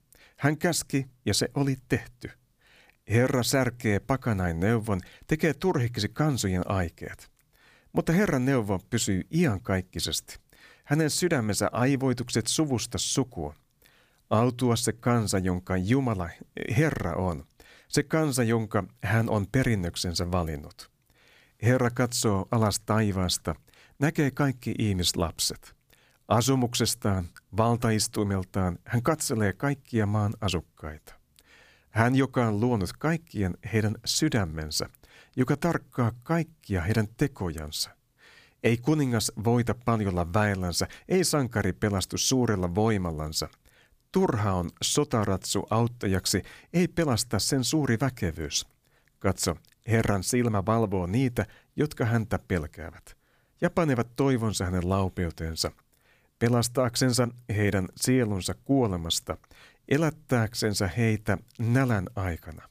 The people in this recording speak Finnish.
Hän käski ja se oli tehty. Herra särkee pakanain neuvon, tekee turhiksi kansojen aikeet. Mutta Herran neuvo pysyy iankaikkisesti. Hänen sydämensä aivoitukset suvusta sukua. Autua se kansa, jonka Jumala, Herra on. Se kansa, jonka hän on perinnöksensä valinnut. Herra katsoo alas taivaasta, näkee kaikki ihmislapset. Asumuksestaan, valtaistuimeltaan hän katselee kaikkia maan asukkaita. Hän joka on luonut kaikkien heidän sydämensä, joka tarkkaa kaikkia heidän tekojansa, ei kuningas voita paljolla väellänsä, ei sankari pelastu suurella voimallansa, turha on sotaratsu auttajaksi, ei pelasta sen suuri väkevyys. Katso Herran silmä valvoo niitä, jotka häntä pelkäävät, ja panevat toivonsa hänen laupeutensa, pelastaaksensa heidän sielunsa kuolemasta elättääksensä heitä nälän aikana.